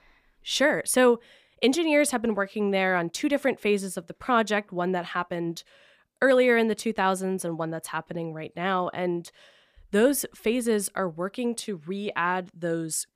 sure so engineers have been working there on two different phases of the project one that happened earlier in the 2000s and one that's happening right now and those phases are working to re-add those